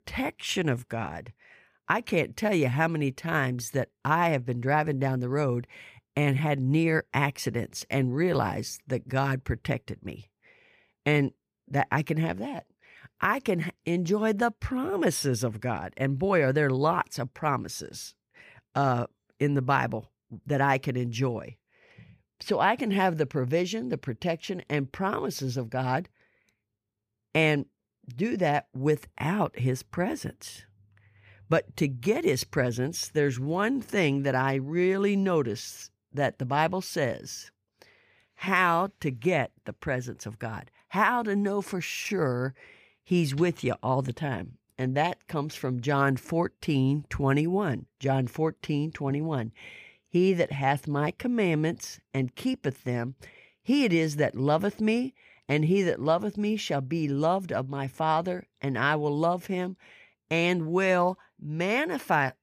of God. I can't tell you how many times that I have been driving down the road and had near accidents and realized that God protected me and that I can have that. I can enjoy the promises of God. And boy, are there lots of promises uh, in the Bible that I can enjoy. So I can have the provision, the protection, and promises of God and do that without His presence. But to get his presence there's one thing that I really notice that the Bible says how to get the presence of God how to know for sure he's with you all the time and that comes from John 14:21 John 14:21 He that hath my commandments and keepeth them he it is that loveth me and he that loveth me shall be loved of my father and I will love him and will manifi-